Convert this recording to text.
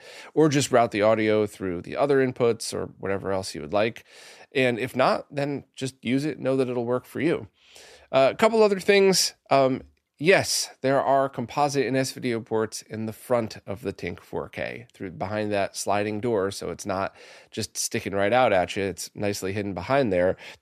or just route the audio through the other inputs or whatever else you would like. And if not, then just use it. Know that it'll work for you. Uh, a couple other things. Um, Yes, there are composite and S video ports in the front of the Tink 4K through behind that sliding door, so it's not just sticking right out at you, it's nicely hidden behind there.